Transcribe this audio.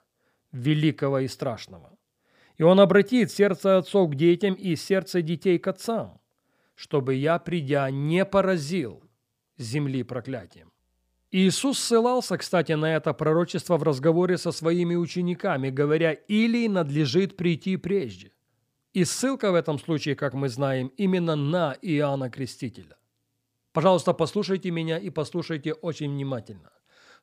великого и страшного. И он обратит сердце отцов к детям и сердце детей к отцам, чтобы я, придя, не поразил земли проклятием. Иисус ссылался, кстати, на это пророчество в разговоре со своими учениками, говоря, «илий надлежит прийти прежде. И ссылка в этом случае, как мы знаем, именно на Иоанна Крестителя. Пожалуйста, послушайте меня и послушайте очень внимательно.